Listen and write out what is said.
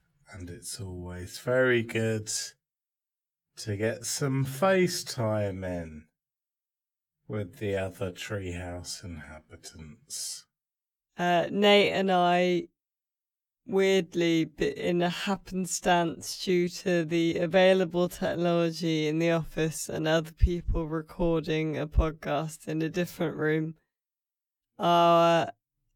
and it's always very good to get some FaceTime in with the other treehouse inhabitants. Uh, Nate and I weirdly but in a happenstance due to the available technology in the office and other people recording a podcast in a different room uh